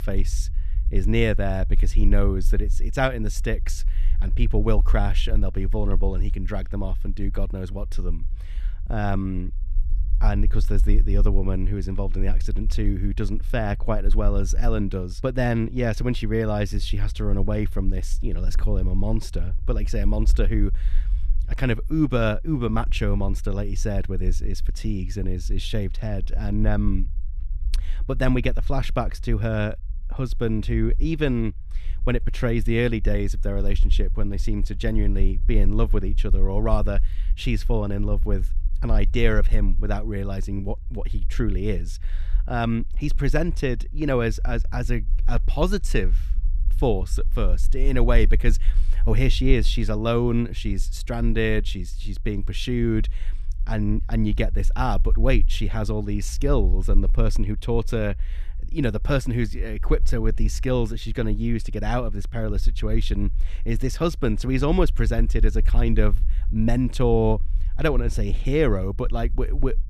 Is near there because he knows that it's it's out in the sticks and people will crash and they'll be vulnerable and he can drag them off and do god knows what to them. Um, and because there's the the other woman who is involved in the accident too, who doesn't fare quite as well as Ellen does. But then, yeah, so when she realizes she has to run away from this, you know, let's call him a monster, but like say a monster who a kind of uber uber macho monster, like he said with his his fatigues and his, his shaved head. And um but then we get the flashbacks to her. Husband, who even when it portrays the early days of their relationship, when they seem to genuinely be in love with each other, or rather, she's fallen in love with an idea of him without realizing what what he truly is. Um, he's presented, you know, as as as a a positive force at first, in a way, because oh, here she is. She's alone. She's stranded. She's she's being pursued. And and you get this ah but wait she has all these skills and the person who taught her, you know the person who's equipped her with these skills that she's going to use to get out of this perilous situation is this husband. So he's almost presented as a kind of mentor. I don't want to say hero, but like we